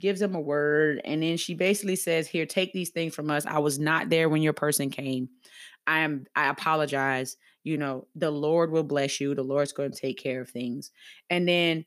gives him a word and then she basically says here take these things from us i was not there when your person came i am i apologize you know the lord will bless you the lord's going to take care of things and then